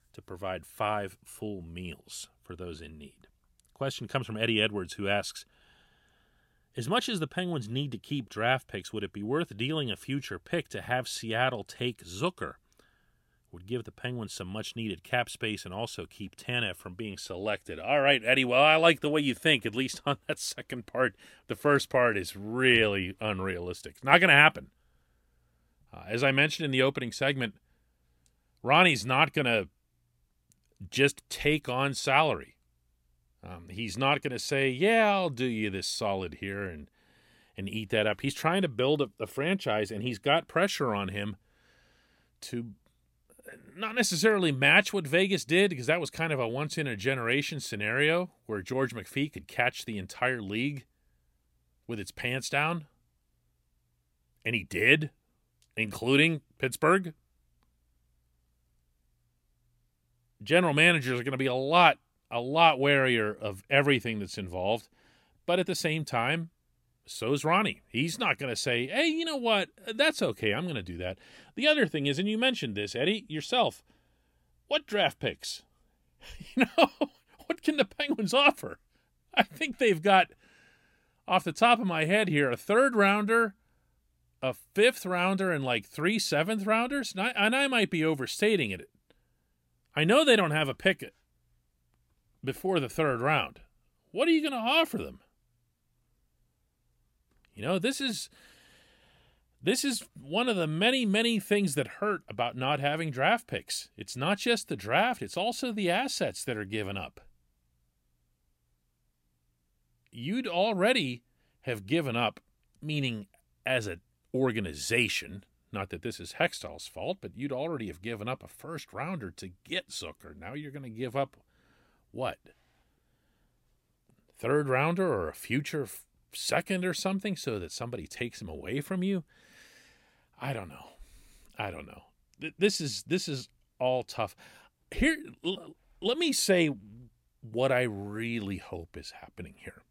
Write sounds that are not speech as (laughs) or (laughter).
to provide five full meals for those in need. Question comes from Eddie Edwards, who asks As much as the Penguins need to keep draft picks, would it be worth dealing a future pick to have Seattle take Zucker? Would give the Penguins some much needed cap space and also keep Tana from being selected. All right, Eddie, well, I like the way you think, at least on that second part. The first part is really unrealistic. It's not going to happen. Uh, as I mentioned in the opening segment, Ronnie's not going to just take on salary. Um, he's not going to say, Yeah, I'll do you this solid here and, and eat that up. He's trying to build a, a franchise and he's got pressure on him to. Not necessarily match what Vegas did because that was kind of a once in a generation scenario where George McPhee could catch the entire league with its pants down, and he did, including Pittsburgh. General managers are going to be a lot, a lot warier of everything that's involved, but at the same time so is ronnie he's not going to say hey you know what that's okay i'm going to do that the other thing is and you mentioned this eddie yourself what draft picks you know (laughs) what can the penguins offer i think they've got off the top of my head here a third rounder a fifth rounder and like three seventh rounders and i, and I might be overstating it i know they don't have a picket before the third round what are you going to offer them you know, this is, this is one of the many, many things that hurt about not having draft picks. It's not just the draft, it's also the assets that are given up. You'd already have given up, meaning as an organization, not that this is Hextal's fault, but you'd already have given up a first-rounder to get Zucker. Now you're going to give up what? Third-rounder or a future... F- second or something so that somebody takes them away from you I don't know I don't know this is this is all tough here l- let me say what I really hope is happening here